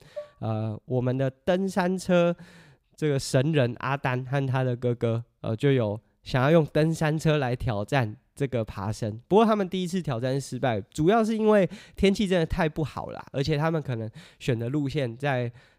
。呃，我们的登山车这个神人阿丹和他的哥哥，呃，就有。想要用登山车来挑战这个爬升，不过他们第一次挑战失败，主要是因为天气真的太不好了，而且他们可能选的路线在